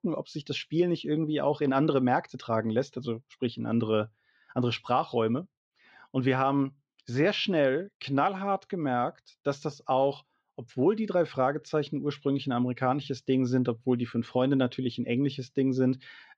ob sich das Spiel nicht irgendwie auch in andere Märkte tragen lässt. Also sprich in andere, andere Sprachräume. Und wir haben sehr schnell knallhart gemerkt, dass das auch obwohl die drei Fragezeichen ursprünglich ein amerikanisches Ding sind, obwohl die fünf Freunde natürlich ein englisches Ding sind,